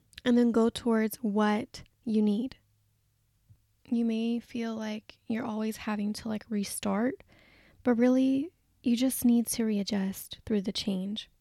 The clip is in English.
and then go towards what you need. You may feel like you're always having to like restart, but really you just need to readjust through the change.